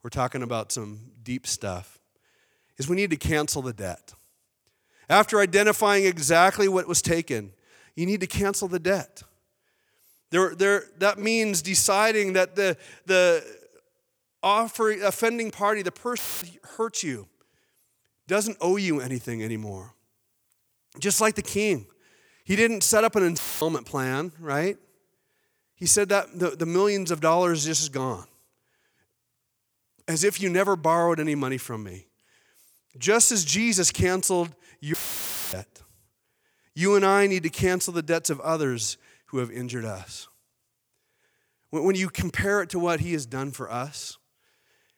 talking about some deep stuff. Is we need to cancel the debt. After identifying exactly what was taken, you need to cancel the debt. There, there, that means deciding that the, the offering, offending party, the person that hurts you, doesn't owe you anything anymore. Just like the king, he didn't set up an installment plan, right? He said that the, the millions of dollars just is gone. As if you never borrowed any money from me. Just as Jesus canceled your debt, you and I need to cancel the debts of others who have injured us. when you compare it to what he has done for us,